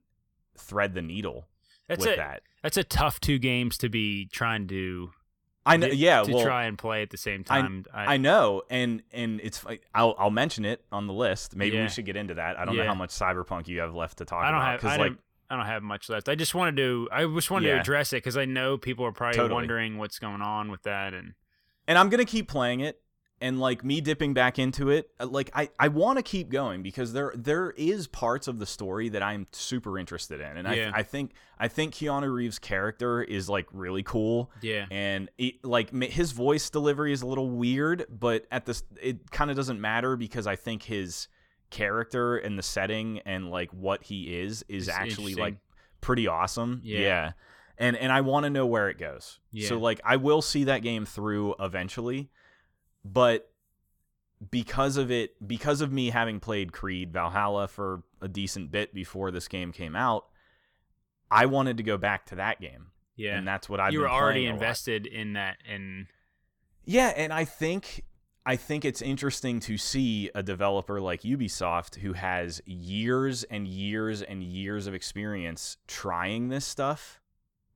thread the needle that's with a, that. That's a tough two games to be trying to I know. Yeah, to well, try and play at the same time. I, I, I know, and and it's. I'll I'll mention it on the list. Maybe yeah. we should get into that. I don't yeah. know how much cyberpunk you have left to talk. I don't about. Have, I, like, don't, I don't have much left. I just wanted to. I just wanted yeah. to address it because I know people are probably totally. wondering what's going on with that, and and I'm gonna keep playing it. And like me dipping back into it, like I, I want to keep going because there there is parts of the story that I'm super interested in, and yeah. I, th- I think I think Keanu Reeves' character is like really cool, yeah. And it, like his voice delivery is a little weird, but at this it kind of doesn't matter because I think his character and the setting and like what he is is it's actually like pretty awesome, yeah. yeah. And and I want to know where it goes, yeah. so like I will see that game through eventually. But because of it, because of me having played Creed Valhalla for a decent bit before this game came out, I wanted to go back to that game. Yeah. And that's what I've you been were already invested lot. in that. And yeah. And I think, I think it's interesting to see a developer like Ubisoft who has years and years and years of experience trying this stuff.